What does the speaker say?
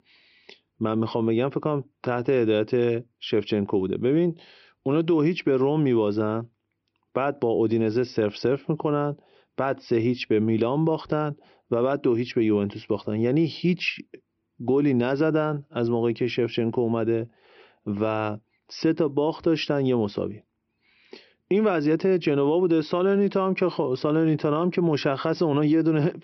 من میخوام بگم فکر کنم تحت هدایت شفچنکو بوده ببین اونا دو هیچ به روم میوازن بعد با اودینزه سرف سرف میکنن بعد سه هیچ به میلان باختن و بعد دو هیچ به یوونتوس باختن یعنی هیچ گلی نزدن از موقعی که شفچنکو اومده و سه تا باخت داشتن یه مساوی این وضعیت جنوا بوده سال هم که خو... که مشخص اونا یه دونه